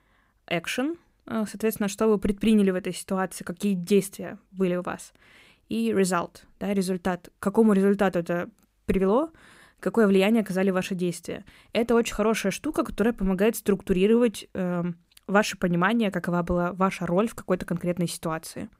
action, соответственно, что вы предприняли в этой ситуации, какие действия были у вас и result, да, результат, к какому результату это привело. Какое влияние оказали ваши действия? Это очень хорошая штука, которая помогает структурировать э, ваше понимание, какова была ваша роль в какой-то конкретной ситуации.